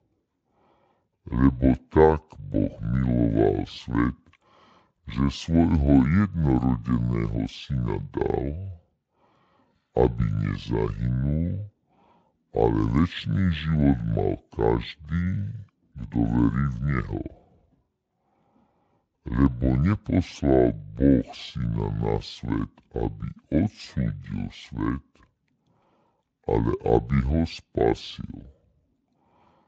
Lebo tak Boh miloval svet, že svojho jednorodeného syna dal, aby nezahynul, ale väčší život mal každý, kto verí v neho lebo neposlal Boh syna na svet, aby odsúdil svet, ale aby ho spasil.